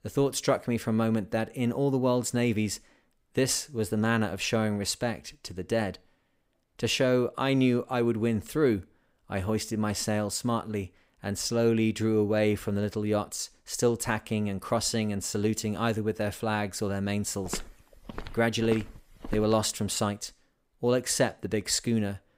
The thought struck me for a moment that in all the world's navies, this was the manner of showing respect to the dead. To show I knew I would win through, I hoisted my sail smartly and slowly drew away from the little yachts, still tacking and crossing and saluting either with their flags or their mainsails. Gradually, they were lost from sight, all except the big schooner.